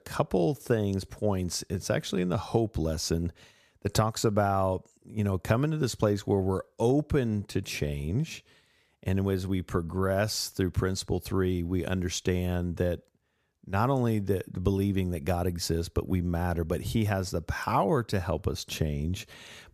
couple things points it's actually in the hope lesson that talks about you know coming to this place where we're open to change and as we progress through principle three we understand that not only the believing that God exists, but we matter, but He has the power to help us change.